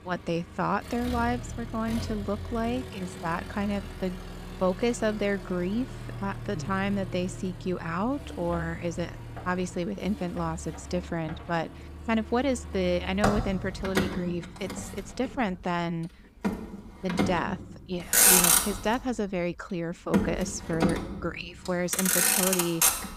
what they thought their lives were going to look like? Is that kind of the focus of their grief at the yeah. time that they seek you out? Or is it obviously with infant loss it's different, but kind of what is the I know with infertility grief, it's it's different than The death, you know, know, because death has a very clear focus for grief. Whereas infertility,